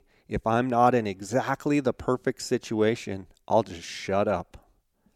if i'm not in exactly the perfect situation i'll just shut up